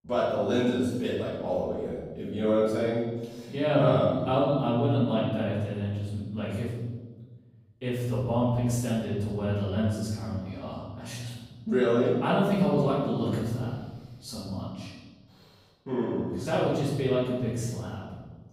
but the lenses fit like all the way in it if you know what i'm saying yeah but um I'll, i wouldn't like that if they then just like if if the bump extended to where the lenses currently are that's just really i don't think i would like the look of that so much because hmm. that would just be like a big slab